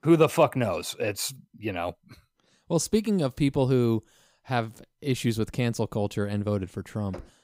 Who the fuck knows? It's you know. Well, speaking of people who have issues with cancel culture and voted for Trump,